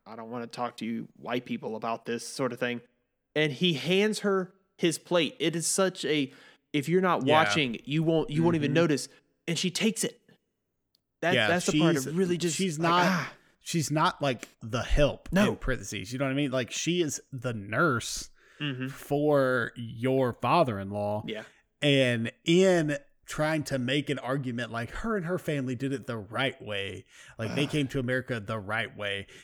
I don't want to talk to you white people about this sort of thing. And he hands her his plate. It is such a if you're not yeah. watching, you won't, you mm-hmm. won't even notice. And she takes it. That's yeah, that's the part of really just she's not like, I, She's not like the help, no in parentheses. You know what I mean? Like, she is the nurse mm-hmm. for your father in law. Yeah. And in trying to make an argument, like, her and her family did it the right way. Like, uh. they came to America the right way.